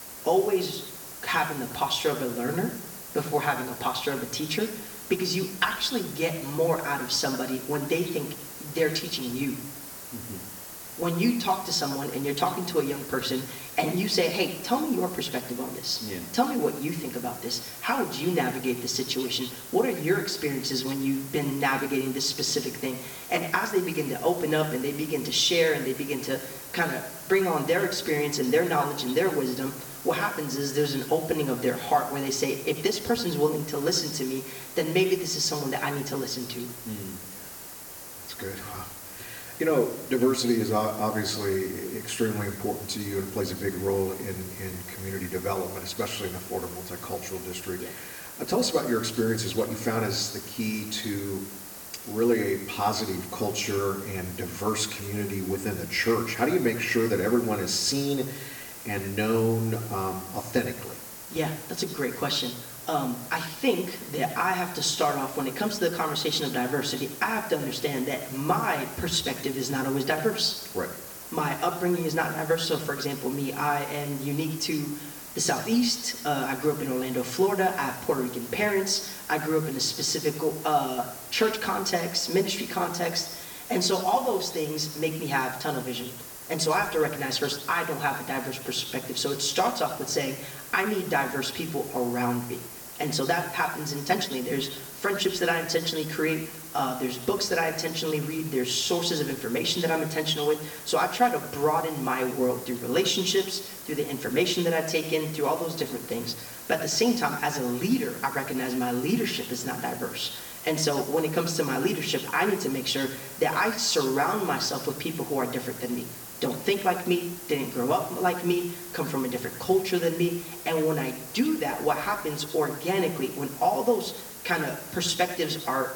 always having the posture of a learner before having a posture of a teacher, because you actually get more out of somebody when they think they're teaching you. Mm-hmm when you talk to someone and you're talking to a young person and you say hey tell me your perspective on this yeah. tell me what you think about this how would you navigate the situation what are your experiences when you've been navigating this specific thing and as they begin to open up and they begin to share and they begin to kind of bring on their experience and their knowledge and their wisdom what happens is there's an opening of their heart where they say if this person's willing to listen to me then maybe this is someone that i need to listen to mm. yeah that's good wow you know, diversity is obviously extremely important to you and plays a big role in, in community development, especially in the Florida Multicultural District. Yeah. Uh, tell us about your experiences, what you found is the key to really a positive culture and diverse community within the church. How do you make sure that everyone is seen and known um, authentically? Yeah, that's a great question. Um, I think that I have to start off when it comes to the conversation of diversity, I have to understand that my perspective is not always diverse. Right. My upbringing is not diverse. So, for example, me, I am unique to the Southeast. Uh, I grew up in Orlando, Florida. I have Puerto Rican parents. I grew up in a specific uh, church context, ministry context. And so, all those things make me have tunnel vision. And so I have to recognize first, I don't have a diverse perspective. So it starts off with saying, I need diverse people around me. And so that happens intentionally. There's friendships that I intentionally create, uh, there's books that I intentionally read, there's sources of information that I'm intentional with. So I try to broaden my world through relationships, through the information that I take in, through all those different things. But at the same time, as a leader, I recognize my leadership is not diverse. And so when it comes to my leadership, I need to make sure that I surround myself with people who are different than me. Don't think like me, didn't grow up like me, come from a different culture than me. And when I do that, what happens organically when all those kind of perspectives are